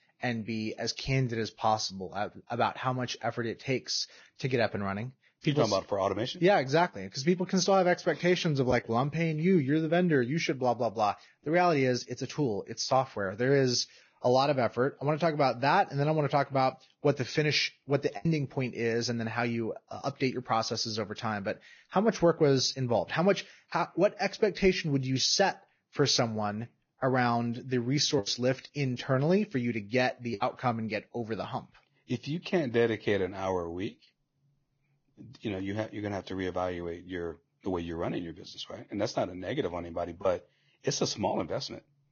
and be as candid as possible about how much effort it takes to get up and running talking about for automation. Yeah, exactly. Because people can still have expectations of like, "Well, I'm paying you, you're the vendor, you should blah blah blah." The reality is, it's a tool, it's software. There is a lot of effort. I want to talk about that, and then I want to talk about what the finish, what the ending point is, and then how you uh, update your processes over time. But how much work was involved? How much how what expectation would you set for someone around the resource lift internally for you to get the outcome and get over the hump? If you can't dedicate an hour a week, you know, you ha- you're going to have to reevaluate your, the way you're running your business, right? And that's not a negative on anybody, but it's a small investment.